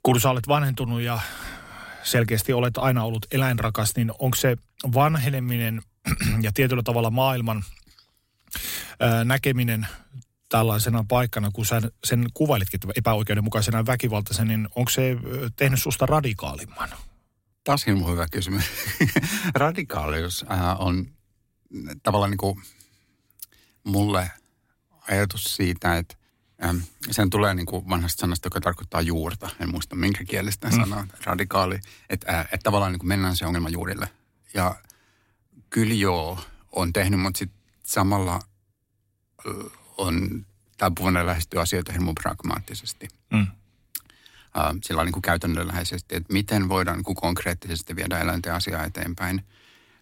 Kun sä olet vanhentunut ja selkeästi olet aina ollut eläinrakas, niin onko se vanheneminen ja tietyllä tavalla maailman näkeminen – Tällaisena paikkana, kun sä sen kuvailitkin epäoikeudenmukaisena väkivaltaisen, niin onko se tehnyt susta radikaalimman? Taas hyvä kysymys. Radikaalius on tavallaan niinku mulle ajatus siitä, että sen tulee niinku vanhasta sanasta, joka tarkoittaa juurta. En muista, minkä kielestä mm. sana radikaali. Että et tavallaan niinku mennään se ongelma juurille. Ja kyllä joo, on tehnyt, mutta sitten samalla... On tapana lähestyä asioita ihan pragmaattisesti, mm. sillä tavalla niin käytännönläheisesti, että miten voidaan niin kuin konkreettisesti viedä eläinten asiaa eteenpäin.